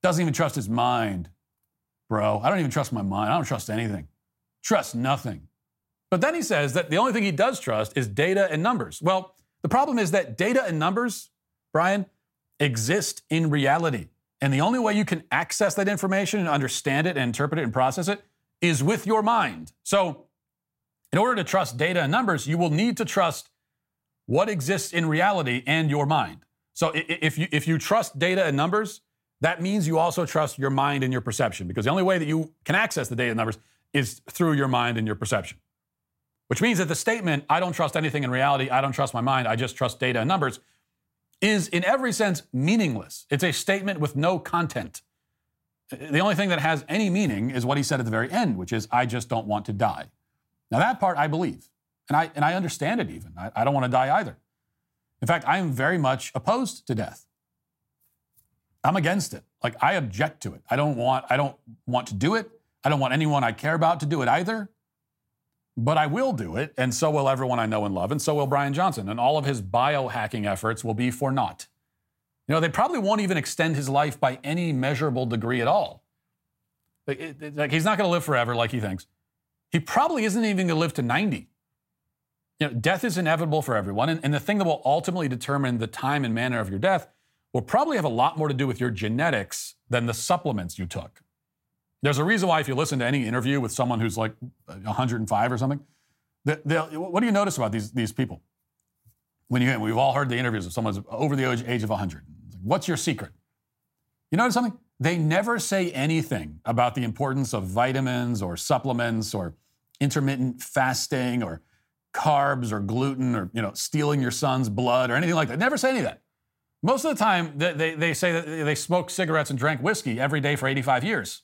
Doesn't even trust his mind. Bro, I don't even trust my mind. I don't trust anything. Trust nothing. But then he says that the only thing he does trust is data and numbers. Well, the problem is that data and numbers, Brian, exist in reality. And the only way you can access that information and understand it and interpret it and process it is with your mind. So in order to trust data and numbers, you will need to trust what exists in reality and your mind. So if you if you trust data and numbers, that means you also trust your mind and your perception. Because the only way that you can access the data and numbers is through your mind and your perception. Which means that the statement, I don't trust anything in reality, I don't trust my mind, I just trust data and numbers is in every sense meaningless it's a statement with no content the only thing that has any meaning is what he said at the very end which is i just don't want to die now that part i believe and i, and I understand it even i, I don't want to die either in fact i am very much opposed to death i'm against it like i object to it i don't want i don't want to do it i don't want anyone i care about to do it either but i will do it and so will everyone i know and love and so will brian johnson and all of his biohacking efforts will be for naught you know they probably won't even extend his life by any measurable degree at all it, it, it, like, he's not going to live forever like he thinks he probably isn't even going to live to 90 you know, death is inevitable for everyone and, and the thing that will ultimately determine the time and manner of your death will probably have a lot more to do with your genetics than the supplements you took there's a reason why, if you listen to any interview with someone who's like 105 or something, what do you notice about these, these people? When you we've all heard the interviews of someone who's over the age of 100. Like, what's your secret? You notice something? They never say anything about the importance of vitamins or supplements or intermittent fasting or carbs or gluten or you know stealing your son's blood or anything like that. They Never say any of that. Most of the time, they, they, they say that they smoke cigarettes and drank whiskey every day for 85 years.